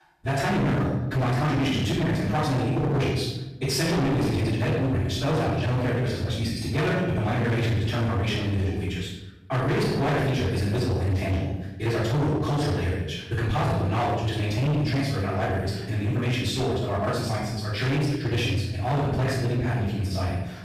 that tiny miracle. Combines contributions from two parents in approximately equal proportions. Its central nucleus contains a genetic blueprint which spells out the general characteristics of our species, together with the minor variations which determine our racial and individual features. Our greatest acquired feature is invisible and intangible. It is our total cultural heritage, the composite of knowledge which is maintained and transferred in our libraries and in the information stores of our arts and sciences, our trades, traditions, and all the complex living patterns of human society.